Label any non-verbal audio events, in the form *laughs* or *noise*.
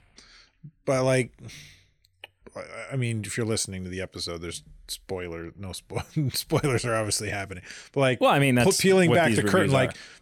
but like i mean if you're listening to the episode there's spoiler no spo- *laughs* spoilers are obviously happening but like well i mean peeling back the curtain are. like